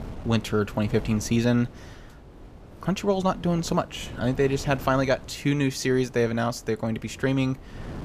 winter 2015 season, Crunchyroll's not doing so much. I think they just had finally got two new series they've announced they're going to be streaming.